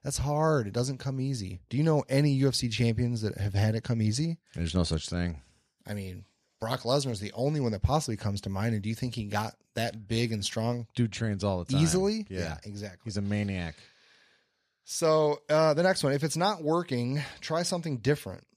That's hard. It doesn't come easy. Do you know any UFC champions that have had it come easy? There's no such thing. I mean, Brock Lesnar is the only one that possibly comes to mind and do you think he got that big and strong? Dude trains all the time. Easily? Yeah, yeah exactly. He's a maniac. So, uh the next one, if it's not working, try something different.